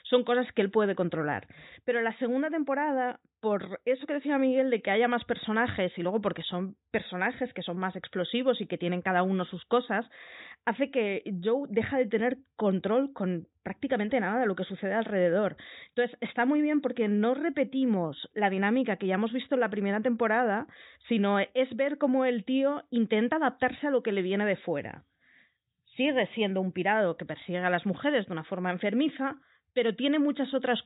son cosas que él puede controlar. Pero la segunda temporada, por eso que decía Miguel, de que haya más personajes y luego porque son. Personajes que son más explosivos y que tienen cada uno sus cosas, hace que Joe deja de tener control con prácticamente nada de lo que sucede alrededor. Entonces está muy bien porque no repetimos la dinámica que ya hemos visto en la primera temporada, sino es ver cómo el tío intenta adaptarse a lo que le viene de fuera. Sigue siendo un pirado que persigue a las mujeres de una forma enfermiza pero tiene muchas otras